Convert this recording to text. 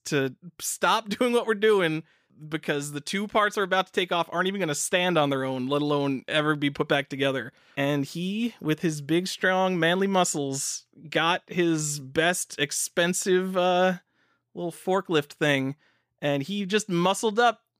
to stop doing what we're doing because the two parts are about to take off aren't even going to stand on their own, let alone ever be put back together. And he, with his big, strong, manly muscles, got his best expensive. uh... Little forklift thing, and he just muscled up